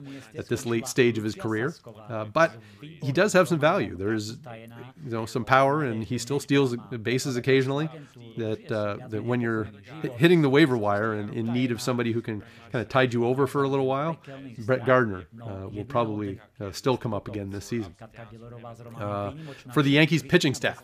at this late stage of his career, uh, but he does have some value. There is, you know, some power, and he still steals bases occasionally. That uh, that when you're h- hitting the waiver wire and in need of somebody who can kind of tide you over for a little while, Brett Gardner uh, will probably uh, still come up again this season. Uh, for the Yankees pitching